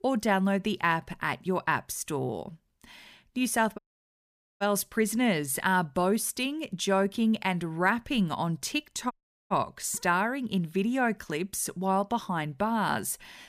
or download the app at your App Store. New South Wales prisoners are boasting, joking, and rapping on TikTok, starring in video clips while behind bars.